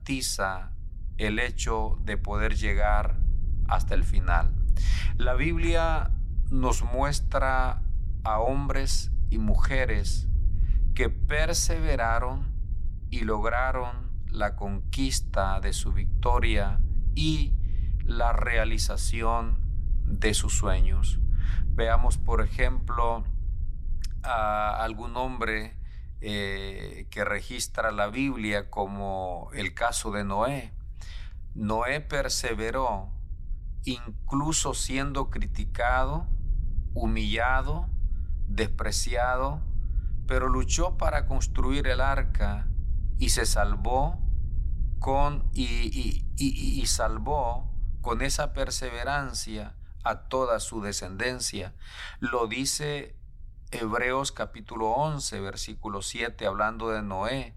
el hecho de poder llegar hasta el final. La Biblia nos muestra a hombres y mujeres que perseveraron y lograron la conquista de su victoria y la realización de sus sueños. Veamos, por ejemplo, a algún hombre eh, que registra la Biblia como el caso de Noé. Noé perseveró, incluso siendo criticado, humillado, despreciado, pero luchó para construir el arca y se salvó con y, y, y, y, y salvó con esa perseverancia a toda su descendencia. Lo dice Hebreos capítulo 11, versículo 7, hablando de Noé,